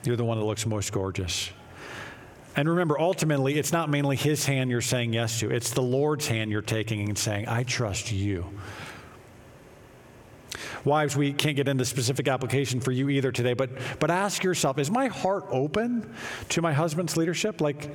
you're the one that looks most gorgeous. And remember, ultimately, it's not mainly his hand you're saying yes to. It's the Lord's hand you're taking and saying, I trust you. Wives, we can't get into specific application for you either today, but, but ask yourself is my heart open to my husband's leadership? Like,